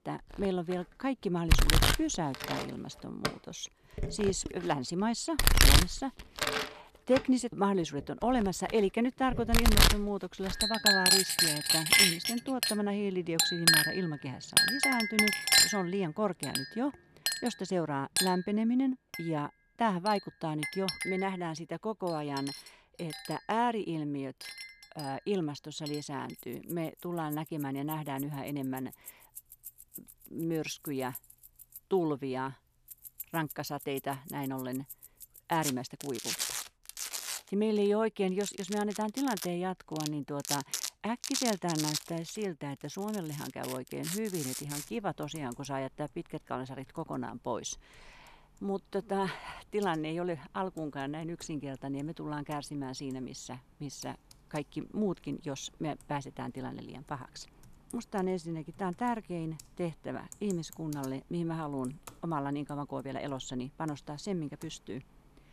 meillä on vielä kaikki mahdollisuudet pysäyttää ilmastonmuutos. Siis länsimaissa, Suomessa. Tekniset mahdollisuudet on olemassa. Eli nyt tarkoitan ilmastonmuutoksella sitä vakavaa riskiä, että ihmisten tuottamana hiilidioksidimäärä ilmakehässä on lisääntynyt. Se on liian korkea nyt jo, josta seuraa lämpeneminen. Ja tähän vaikuttaa nyt jo, me nähdään sitä koko ajan, että ääriilmiöt, ilmastossa lisääntyy. Me tullaan näkemään ja nähdään yhä enemmän myrskyjä, tulvia, rankkasateita, näin ollen äärimmäistä kuivuutta. Ja meillä ei ole oikein, jos, jos me annetaan tilanteen jatkua, niin tuota, äkkiseltään näyttää siltä, että Suomellehan käy oikein hyvin. Että ihan kiva tosiaan, kun saa jättää pitkät kaunisarit kokonaan pois. Mutta ta, tilanne ei ole alkuunkaan näin yksinkertainen ja me tullaan kärsimään siinä, missä, missä kaikki muutkin, jos me pääsetään tilanne liian pahaksi. Musta on ensinnäkin tämä tärkein tehtävä ihmiskunnalle, mihin mä haluan omalla niin kauan kuin vielä elossa, niin panostaa sen, minkä pystyy.